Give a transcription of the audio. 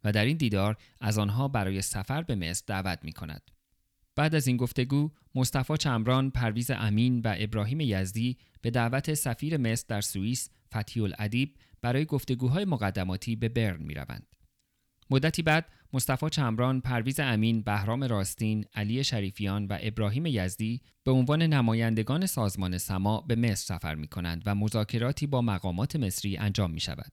و در این دیدار از آنها برای سفر به مصر دعوت می کند. بعد از این گفتگو مصطفی چمران پرویز امین و ابراهیم یزدی به دعوت سفیر مصر در سوئیس فتیول ادیب برای گفتگوهای مقدماتی به برن می روند. مدتی بعد مصطفی چمران، پرویز امین، بهرام راستین، علی شریفیان و ابراهیم یزدی به عنوان نمایندگان سازمان سما به مصر سفر می کنند و مذاکراتی با مقامات مصری انجام می